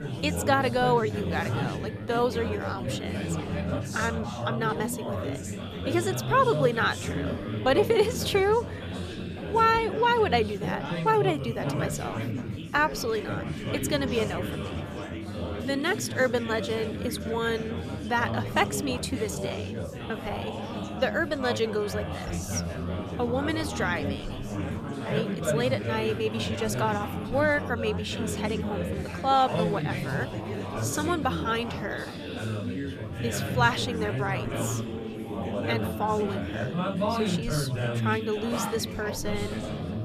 it's got to go or you got to go. Like those are your options. I'm I'm not messing with it. Because it's probably not true. But if it is true, why why would I do that? Why would I do that to myself? Absolutely not. It's going to be a no from me. The next urban legend is one that affects me to this day. Okay. The urban legend goes like this A woman is driving, right? It's late at night. Maybe she just got off of work, or maybe she's heading home from the club, or whatever. Someone behind her is flashing their brights and following her. So she's trying to lose this person.